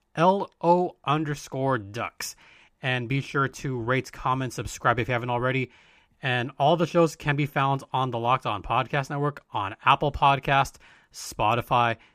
Lo underscore Ducks. And be sure to rate, comment, subscribe if you haven't already. And all the shows can be found on the Locked On Podcast Network on Apple Podcast, Spotify,